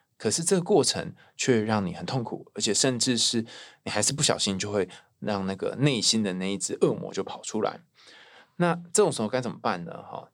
。可是这个过程却让你很痛苦，而且甚至是你还是不小心就会让那个内心的那一只恶魔就跑出来。那这种时候该怎么办呢？哈